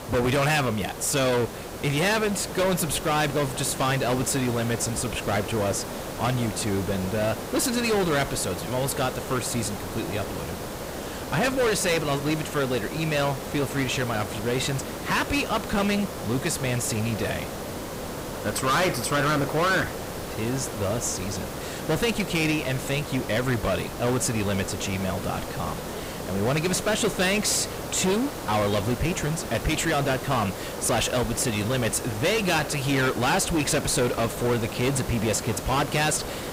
but we don't have them yet so if you haven't go and subscribe go just find elwood city limits and subscribe to us on youtube and uh, listen to the older episodes we've almost got the first season completely uploaded I have more to say, but I'll leave it for a later email. Feel free to share my observations. Happy upcoming Lucas Mancini Day. That's right. It's right around the corner tis the season well thank you katie and thank you everybody elwoodcitylimits at gmail.com and we want to give a special thanks to our lovely patrons at patreon.com slash elwoodcitylimits they got to hear last week's episode of for the kids a pbs kids podcast